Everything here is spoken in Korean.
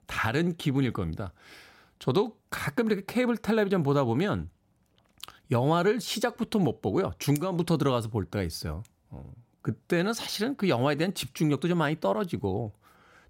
다른 기분일 겁니다. 저도 가끔 이렇게 케이블 텔레비전 보다 보면 영화를 시작부터 못 보고요. 중간부터 들어가서 볼 때가 있어요. 그때는 사실은 그 영화에 대한 집중력도 좀 많이 떨어지고